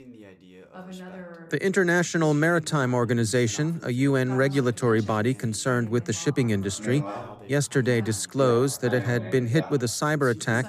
The International Maritime Organization, a UN regulatory body concerned with the shipping industry, yesterday disclosed that it had been hit with a cyber